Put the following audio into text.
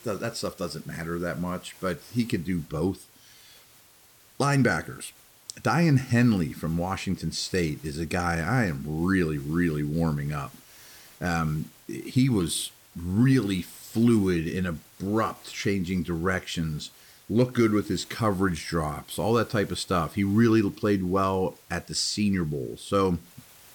does, that stuff doesn't matter that much, but he could do both. Linebackers. Diane Henley from Washington State is a guy I am really, really warming up. Um, he was really fluid in abrupt, changing directions. Look good with his coverage drops, all that type of stuff. He really played well at the Senior Bowl. So,